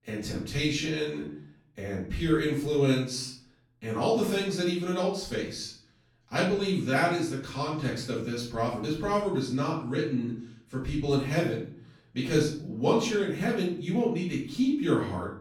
and temptation and peer influence and all the things that even adults face. i believe that is the context of this proverb. this proverb is not written for people in heaven because once you're in heaven, you won't need to keep your heart